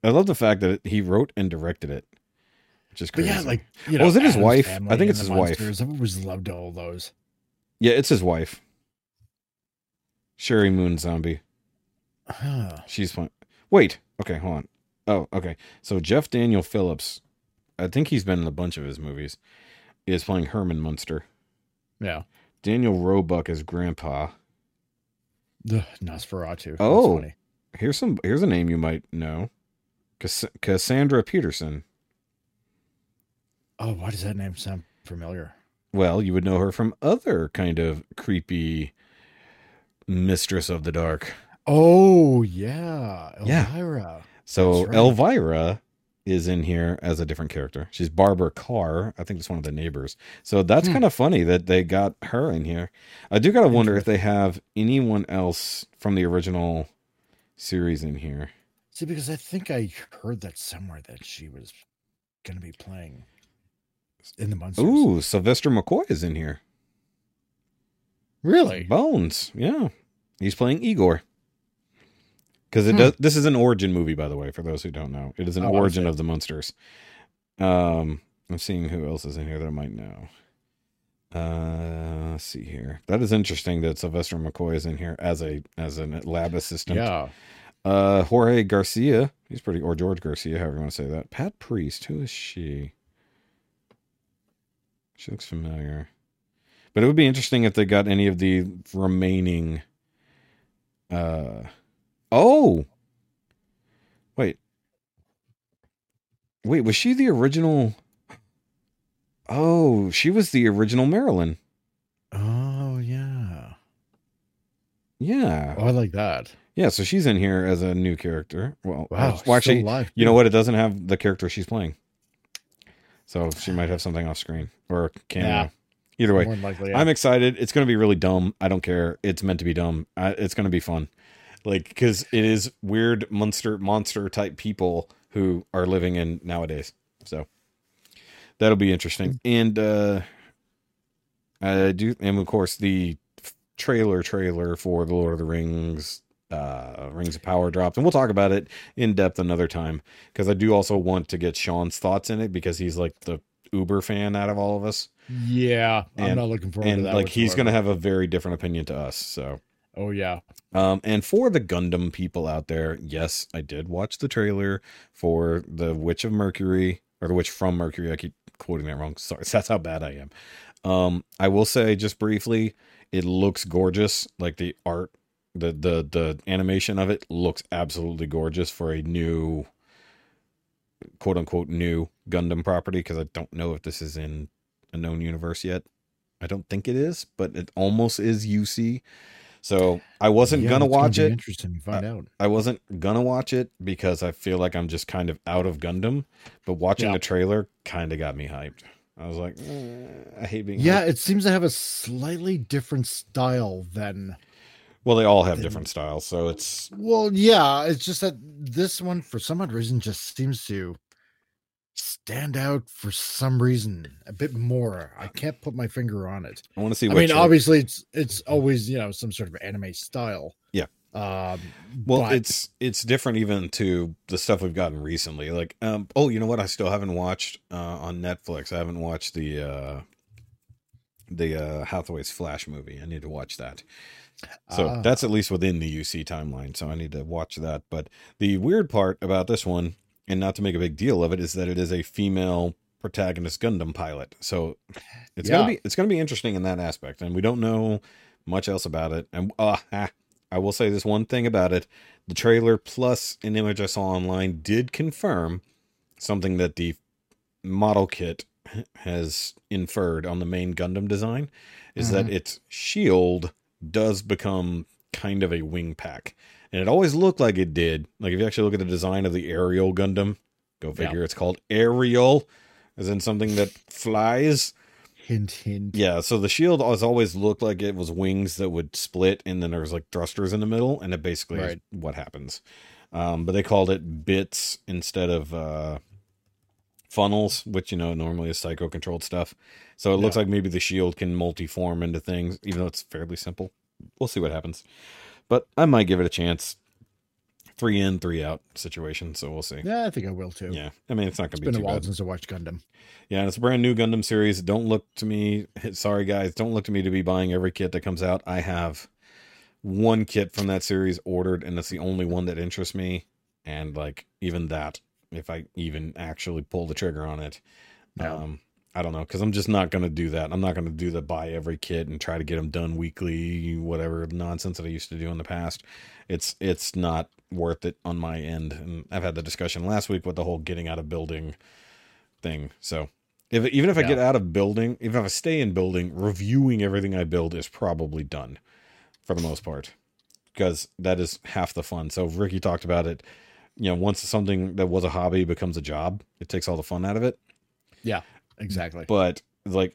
I love the fact that he wrote and directed it, which is but crazy. But yeah, like, you was know, oh, it his wife? I think it's his Munsters. wife. I've always loved all those. Yeah, it's his wife, Sherry Moon Zombie. Huh. She's playing. Wait, okay, hold on. Oh, okay. So Jeff Daniel Phillips, I think he's been in a bunch of his movies, he is playing Herman Munster. Yeah daniel roebuck as grandpa the nasferatu oh here's some here's a name you might know Cass- cassandra peterson oh why does that name sound familiar well you would know her from other kind of creepy mistress of the dark oh yeah elvira yeah. so right. elvira is in here as a different character, she's Barbara Carr. I think it's one of the neighbors, so that's hmm. kind of funny that they got her in here. I do gotta wonder if they have anyone else from the original series in here. See, because I think I heard that somewhere that she was gonna be playing in the monster. Sylvester McCoy is in here, really? Bones, yeah, he's playing Igor. Because it hmm. does, this is an origin movie, by the way, for those who don't know. It is an origin it. of the monsters. Um, I'm seeing who else is in here that I might know. Uh let's see here. That is interesting that Sylvester McCoy is in here as a as an lab assistant. Yeah. Uh Jorge Garcia. He's pretty or George Garcia, however you want to say that. Pat Priest, who is she? She looks familiar. But it would be interesting if they got any of the remaining uh oh wait wait was she the original oh she was the original Marilyn oh yeah yeah oh, I like that yeah so she's in here as a new character well, wow, well actually alive, you know what it doesn't have the character she's playing so she might have something off screen or can nah, either way likely, yeah. I'm excited it's gonna be really dumb I don't care it's meant to be dumb it's gonna be fun like, cause it is weird monster monster type people who are living in nowadays. So that'll be interesting. And, uh, I do. And of course the trailer trailer for the Lord of the Rings, uh, rings of power drops. And we'll talk about it in depth another time. Cause I do also want to get Sean's thoughts in it because he's like the Uber fan out of all of us. Yeah. And, I'm not looking for And, to and that Like he's going to have a very different opinion to us. So. Oh yeah. Um, and for the Gundam people out there, yes, I did watch the trailer for the Witch of Mercury or the Witch from Mercury. I keep quoting that wrong. Sorry, that's how bad I am. Um, I will say just briefly, it looks gorgeous. Like the art, the the the animation of it looks absolutely gorgeous for a new quote unquote new Gundam property. Because I don't know if this is in a known universe yet. I don't think it is, but it almost is. UC so i wasn't yeah, gonna it's watch gonna it be interesting you find I, out i wasn't gonna watch it because i feel like i'm just kind of out of gundam but watching yeah. the trailer kind of got me hyped i was like eh, i hate being yeah hyped. it seems to have a slightly different style than well they all have than, different styles so it's well yeah it's just that this one for some odd reason just seems to Stand out for some reason a bit more. I can't put my finger on it. I want to see. I which mean, one. obviously, it's it's always you know some sort of anime style. Yeah. Um. Well, but- it's it's different even to the stuff we've gotten recently. Like, um. Oh, you know what? I still haven't watched uh, on Netflix. I haven't watched the uh, the uh, Hathaway's Flash movie. I need to watch that. So uh, that's at least within the UC timeline. So I need to watch that. But the weird part about this one and not to make a big deal of it is that it is a female protagonist gundam pilot so it's yeah. going to be it's going to be interesting in that aspect and we don't know much else about it and uh, i will say this one thing about it the trailer plus an image i saw online did confirm something that the model kit has inferred on the main gundam design is uh-huh. that its shield does become kind of a wing pack and it always looked like it did. Like if you actually look at the design of the Aerial Gundam, go figure. Yeah. It's called Aerial, as in something that flies. hint, hint. Yeah. So the shield always looked like it was wings that would split, and then there's like thrusters in the middle, and it basically right. is what happens. Um, but they called it bits instead of uh, funnels, which you know normally is psycho controlled stuff. So it looks yeah. like maybe the shield can multi form into things, even though it's fairly simple. We'll see what happens. But I might give it a chance. Three in, three out situation. So we'll see. Yeah, I think I will too. Yeah, I mean it's not going to be. It's been be too a while bad. since I watched Gundam. Yeah, and it's a brand new Gundam series. Don't look to me. Sorry guys, don't look to me to be buying every kit that comes out. I have one kit from that series ordered, and it's the only one that interests me. And like even that, if I even actually pull the trigger on it, no. um. I don't know, cause I'm just not gonna do that. I'm not gonna do the buy every kit and try to get them done weekly, whatever nonsense that I used to do in the past. It's it's not worth it on my end. And I've had the discussion last week with the whole getting out of building thing. So if, even if yeah. I get out of building, even if I stay in building, reviewing everything I build is probably done for the most part, because that is half the fun. So Ricky talked about it. You know, once something that was a hobby becomes a job, it takes all the fun out of it. Yeah. Exactly, but like